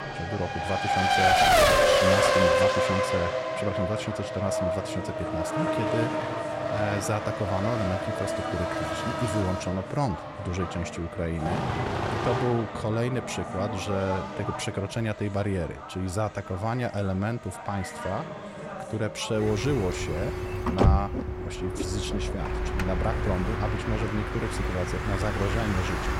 w ciągu roku 2013 i 2000, przepraszam, 2014 i 2015, kiedy zaatakowano element infrastruktury krytycznej i wyłączono prąd w dużej części Ukrainy. I to był kolejny przykład, że tego przekroczenia tej bariery, czyli zaatakowania elementów państwa. Które przełożyło się na właściwie fizyczny świat, czyli na brak prądu, a być może w niektórych sytuacjach na zagrożenie życia,